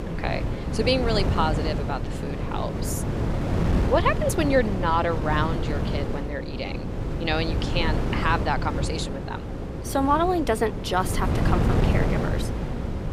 Okay. So, being really positive about the food helps. What happens when you're not around your kid when they're eating, you know, and you can't have that conversation with them? So, modeling doesn't just have to come from caregivers.